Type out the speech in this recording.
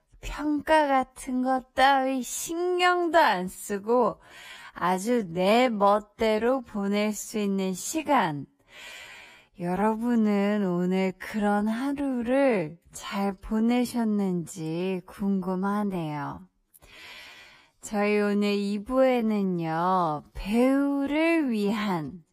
평가 같은 것 따위 신경도 안 쓰고, 아주 내 멋대로 보낼 수 있는 시간. 여러분은 오늘 그런 하루를 잘 보내셨는지 궁금하네요. 저희 오늘 2부에는요, 배우를 위한,